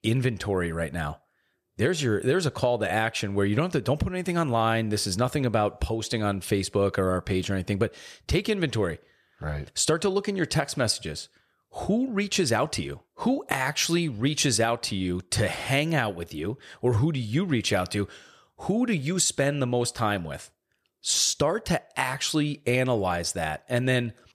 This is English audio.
inventory right now there's your there's a call to action where you don't have to, don't put anything online this is nothing about posting on facebook or our page or anything but take inventory right start to look in your text messages who reaches out to you who actually reaches out to you to hang out with you or who do you reach out to who do you spend the most time with start to actually analyze that and then